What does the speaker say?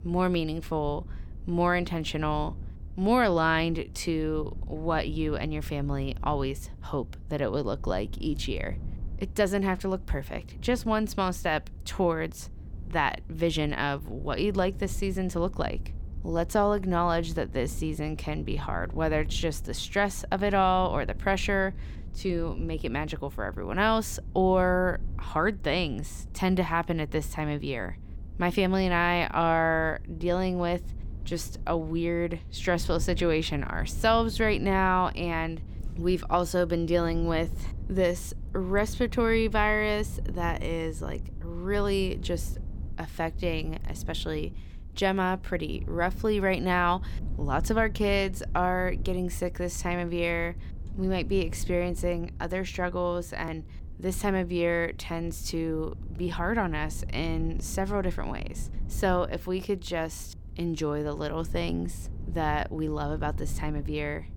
more meaningful, more intentional, more aligned to what you and your family always hope that it would look like each year. It doesn't have to look perfect, just one small step towards that vision of what you'd like this season to look like. Let's all acknowledge that this season can be hard, whether it's just the stress of it all or the pressure. To make it magical for everyone else, or hard things tend to happen at this time of year. My family and I are dealing with just a weird, stressful situation ourselves right now. And we've also been dealing with this respiratory virus that is like really just affecting, especially Gemma, pretty roughly right now. Lots of our kids are getting sick this time of year. We might be experiencing other struggles, and this time of year tends to be hard on us in several different ways. So, if we could just enjoy the little things that we love about this time of year